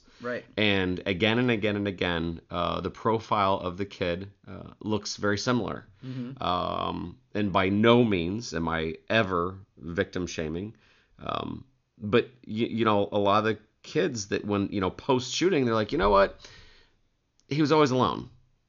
right? And again and again and again, uh, the profile of the kid uh, looks very similar. Mm-hmm. Um, and by no means am I ever victim shaming, um, but you, you know, a lot of the kids that when you know post shooting, they're like, you know what, he was always alone.